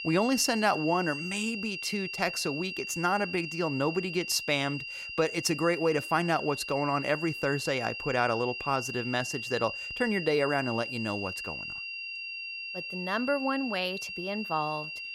We only send out one or maybe two texts a week. It's not a big deal. Nobody gets spammed, but it's a great way to find out what's going on. Every Thursday I put out a little positive message that'll turn your day around and let you know what's going on. But the number one way to be involved,